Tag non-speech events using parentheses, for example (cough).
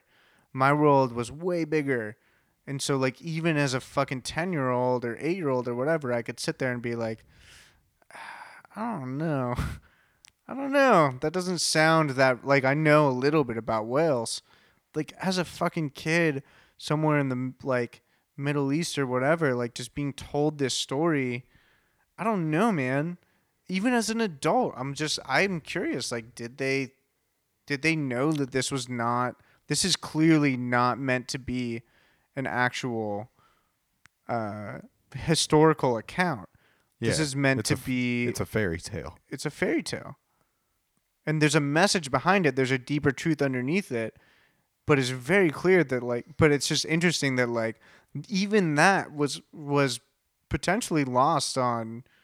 My world was way bigger and so like even as a fucking 10-year-old or 8-year-old or whatever i could sit there and be like i don't know (laughs) i don't know that doesn't sound that like i know a little bit about whales like as a fucking kid somewhere in the like middle east or whatever like just being told this story i don't know man even as an adult i'm just i'm curious like did they did they know that this was not this is clearly not meant to be an actual uh, historical account yeah, this is meant to f- be it's a fairy tale it's a fairy tale and there's a message behind it there's a deeper truth underneath it but it's very clear that like but it's just interesting that like even that was was potentially lost on